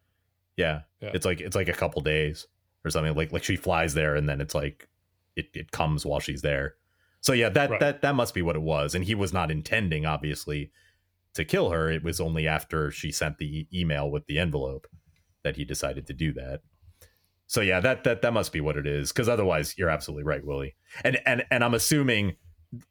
yeah it's like it's like a couple days or something like like she flies there and then it's like it, it comes while she's there so yeah that right. that that must be what it was and he was not intending obviously to kill her it was only after she sent the e- email with the envelope that he decided to do that so yeah that that that must be what it is because otherwise you're absolutely right Willie and and, and I'm assuming.